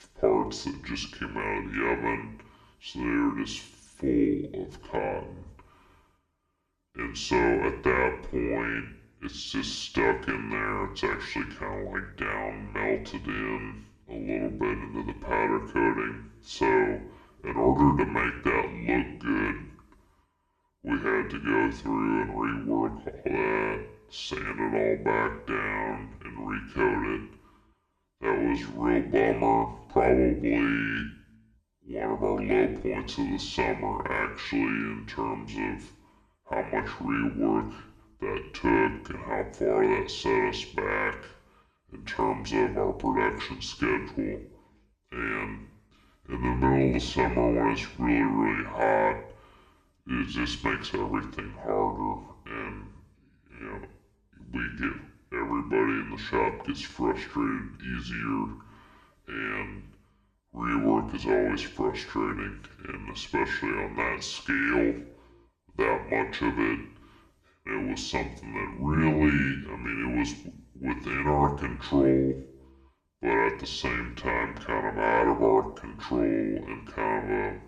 parts that just came out of the oven so they were just full of cotton and so at that point it's just stuck in there it's actually kind of like down melted in a little bit into the powder coating so in order to make that look good we had to go through and rework all that sand it all back down and recoat it that was a real bummer probably one of our low points of the summer actually in terms of how much rework that took and how far that set us back in terms of our production schedule. And in the middle of the summer when it's really really hot, it just makes everything harder and you know we get everybody in the shop gets frustrated easier and rework is always frustrating and especially on that scale, that much of it and it was something that really I mean it was within our control, but at the same time, kind of out of our control, and kind of a